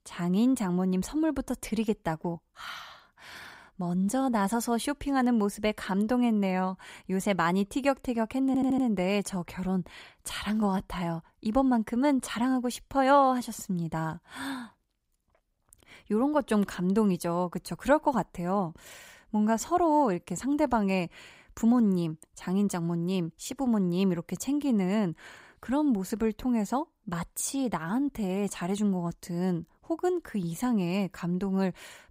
장인, 장모님 선물부터 드리겠다고. 하, 먼저 나서서 쇼핑하는 모습에 감동했네요. 요새 많이 티격태격 했는데 저 결혼 잘한 것 같아요. 이번 만큼은 자랑하고 싶어요. 하셨습니다. 하, 이런 것좀 감동이죠, 그렇죠? 그럴 것 같아요. 뭔가 서로 이렇게 상대방의 부모님, 장인 장모님, 시부모님 이렇게 챙기는 그런 모습을 통해서 마치 나한테 잘해준 것 같은 혹은 그 이상의 감동을